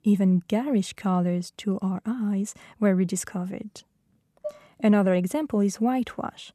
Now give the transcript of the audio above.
even garish colors to our eyes were rediscovered. Another example is whitewash.